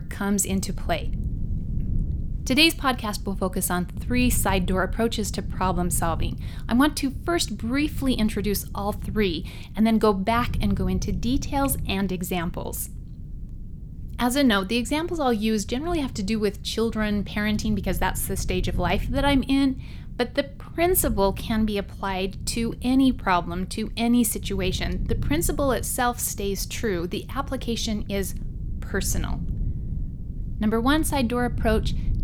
comes into play. Today's podcast will focus on three side door approaches to problem solving. I want to first briefly introduce all three and then go back and go into details and examples. As a note, the examples I'll use generally have to do with children, parenting, because that's the stage of life that I'm in, but the principle can be applied to any problem, to any situation. The principle itself stays true, the application is personal. Number one side door approach.